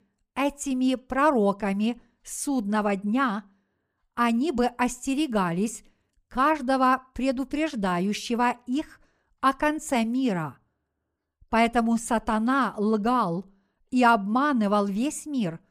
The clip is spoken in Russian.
этими пророками судного дня, они бы остерегались каждого предупреждающего их о конце мира. Поэтому Сатана лгал и обманывал весь мир,